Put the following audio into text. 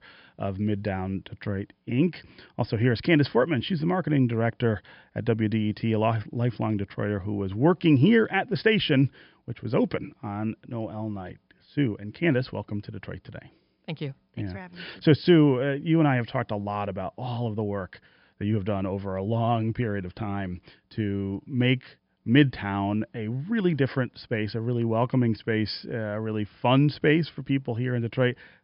of Midtown Detroit, Inc. Also here is Candace Fortman. She's the marketing director at WDET, a life- lifelong Detroiter who was working here at the station, which was open on Noel Night. Sue and Candace welcome to Detroit Today. Thank you. Yeah. Thanks for having me. So, Sue, uh, you and I have talked a lot about all of the work that you have done over a long period of time to make – Midtown, a really different space, a really welcoming space, a really fun space for people here in Detroit. Uh,